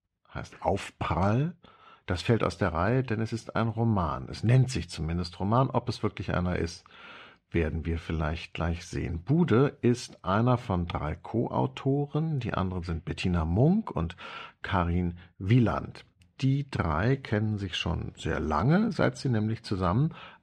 heißt Aufprall. Das fällt aus der Reihe, denn es ist ein Roman. Es nennt sich zumindest Roman. Ob es wirklich einer ist, werden wir vielleicht gleich sehen. Bude ist einer von drei Co-Autoren. Die anderen sind Bettina Munk und Karin Wieland. Die drei kennen sich schon sehr lange, seit sie nämlich zusammen